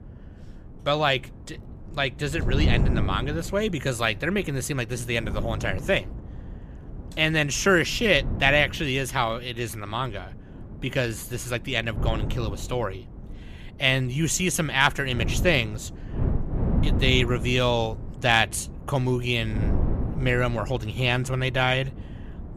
but like, d- like, does it really end in the manga this way? Because like, they're making this seem like this is the end of the whole entire thing, and then sure as shit, that actually is how it is in the manga, because this is like the end of Gon and Killua's story, and you see some after image things. It- they reveal that Komugi and Miram were holding hands when they died.